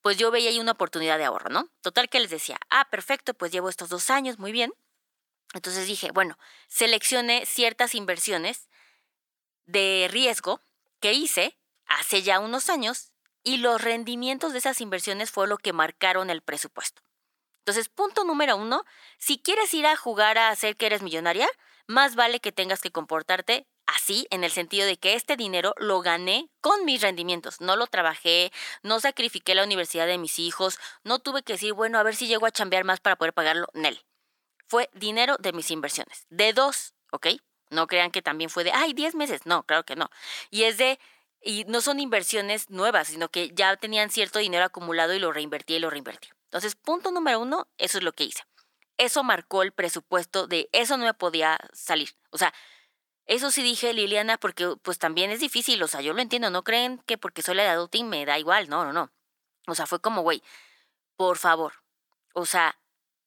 pues yo veía ahí una oportunidad de ahorro, ¿no? Total que les decía, ah, perfecto, pues llevo estos dos años, muy bien. Entonces dije, bueno, seleccioné ciertas inversiones de riesgo que hice hace ya unos años y los rendimientos de esas inversiones fue lo que marcaron el presupuesto. Entonces, punto número uno, si quieres ir a jugar a hacer que eres millonaria, más vale que tengas que comportarte. Así, en el sentido de que este dinero lo gané con mis rendimientos. No lo trabajé, no sacrifiqué la universidad de mis hijos, no tuve que decir, bueno, a ver si llego a chambear más para poder pagarlo. Nel. Fue dinero de mis inversiones. De dos, ¿ok? No crean que también fue de, ay, diez meses. No, claro que no. Y es de, y no son inversiones nuevas, sino que ya tenían cierto dinero acumulado y lo reinvertí y lo reinvertí. Entonces, punto número uno, eso es lo que hice. Eso marcó el presupuesto de eso no me podía salir. O sea, eso sí dije Liliana porque pues también es difícil, o sea, yo lo entiendo, no creen que porque soy la adulta y me da igual. No, no, no. O sea, fue como, "Güey, por favor. O sea,